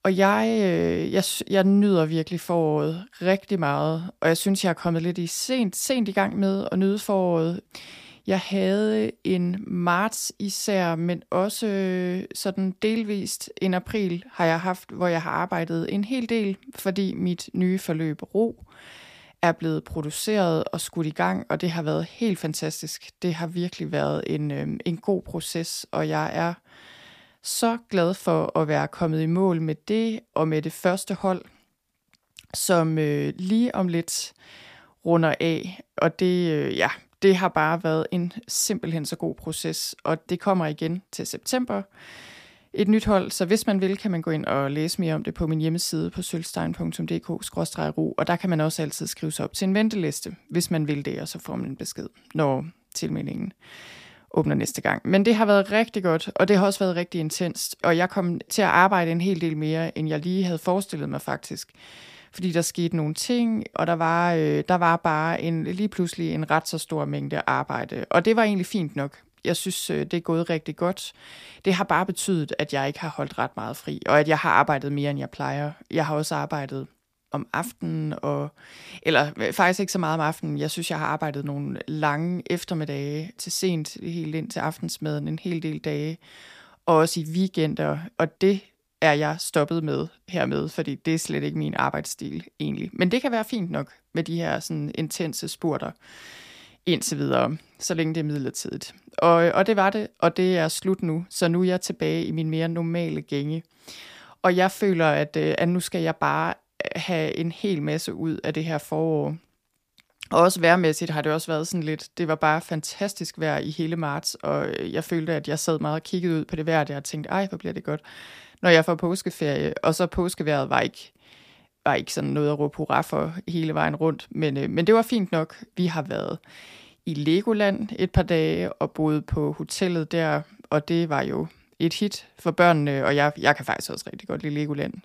Og jeg, jeg, jeg nyder virkelig foråret rigtig meget, og jeg synes, jeg er kommet lidt i sent, sent i gang med at nyde foråret. Jeg havde en marts især, men også sådan delvist en april har jeg haft, hvor jeg har arbejdet en hel del, fordi mit nye forløb Ro er blevet produceret og skudt i gang, og det har været helt fantastisk. Det har virkelig været en, en god proces, og jeg er... Så glad for at være kommet i mål med det og med det første hold, som øh, lige om lidt runder af. Og det, øh, ja, det har bare været en simpelthen så god proces, og det kommer igen til september. Et nyt hold, så hvis man vil, kan man gå ind og læse mere om det på min hjemmeside på sølvstein.dk-ro. Og der kan man også altid skrive sig op til en venteliste, hvis man vil det, og så får man en besked, når tilmeldingen åbner næste gang. Men det har været rigtig godt, og det har også været rigtig intens, og jeg kom til at arbejde en hel del mere, end jeg lige havde forestillet mig faktisk. Fordi der skete nogle ting, og der var, øh, der var bare en lige pludselig en ret så stor mængde arbejde, og det var egentlig fint nok. Jeg synes, det er gået rigtig godt. Det har bare betydet, at jeg ikke har holdt ret meget fri, og at jeg har arbejdet mere, end jeg plejer. Jeg har også arbejdet om aftenen, og, eller faktisk ikke så meget om aftenen. Jeg synes, jeg har arbejdet nogle lange eftermiddage til sent, helt ind til aftensmaden en hel del dage, og også i weekender, og det er jeg stoppet med hermed, fordi det er slet ikke min arbejdsstil egentlig. Men det kan være fint nok med de her sådan, intense spurter indtil videre, så længe det er midlertidigt. Og, og det var det, og det er slut nu, så nu er jeg tilbage i min mere normale gænge. Og jeg føler, at, at nu skal jeg bare have en hel masse ud af det her forår. Og også værmæssigt har det også været sådan lidt, det var bare fantastisk vejr i hele marts, og jeg følte, at jeg sad meget og kiggede ud på det vejr, og jeg tænkte, ej, hvor bliver det godt, når jeg får påskeferie. Og så påskeværet var ikke, var ikke sådan noget at råbe hurra for hele vejen rundt, men, øh, men det var fint nok. Vi har været i Legoland et par dage og boet på hotellet der, og det var jo et hit for børnene, og jeg, jeg kan faktisk også rigtig godt lide Legoland.